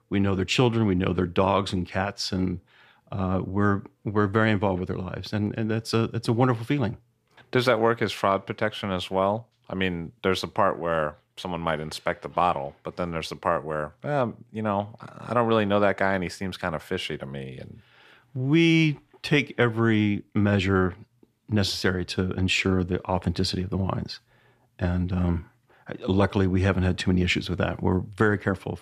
we know their children, we know their dogs and cats, and uh, we're we're very involved with their lives, and and that's a that's a wonderful feeling. Does that work as fraud protection as well? I mean, there's a the part where someone might inspect the bottle, but then there's the part where, eh, you know, I don't really know that guy, and he seems kind of fishy to me. And we take every measure. Necessary to ensure the authenticity of the wines. And um, luckily, we haven't had too many issues with that. We're very careful